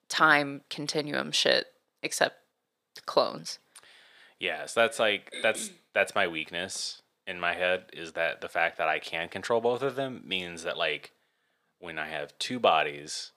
time continuum shit, except clones. Yeah, so that's like that's that's my weakness in my head is that the fact that I can control both of them means that like when I have two bodies,